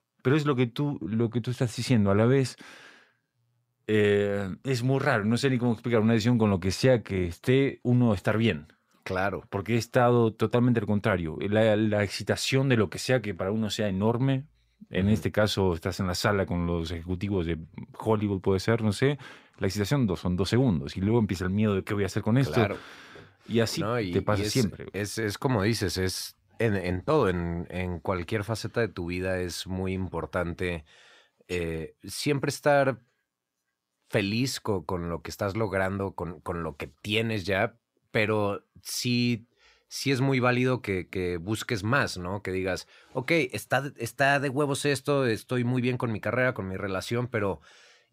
pero es lo que tú lo que tú estás diciendo. A la vez eh, es muy raro. No sé ni cómo explicar una decisión con lo que sea que esté uno estar bien. Claro, porque he estado totalmente al contrario. La, la excitación de lo que sea que para uno sea enorme, en mm. este caso estás en la sala con los ejecutivos de Hollywood, puede ser, no sé, la excitación son dos segundos y luego empieza el miedo de qué voy a hacer con esto. Claro, y así no, y, te pasa siempre. Es, es como dices, es en, en todo, en, en cualquier faceta de tu vida es muy importante eh, siempre estar feliz con lo que estás logrando, con, con lo que tienes ya. Pero sí, sí es muy válido que, que busques más, ¿no? Que digas, ok, está, está de huevos esto, estoy muy bien con mi carrera, con mi relación, pero